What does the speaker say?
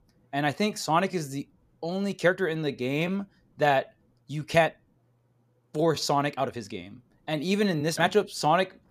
And I think Sonic is the only character in the game that you can't force Sonic out of his game. And even in this yeah. matchup, Sonic,